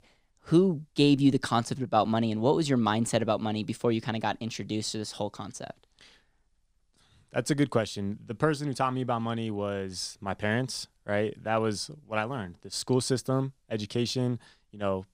who gave you the concept about money and what was your mindset about money before you kind of got introduced to this whole concept? That's a good question. The person who taught me about money was my parents, right? That was what I learned the school system, education. Know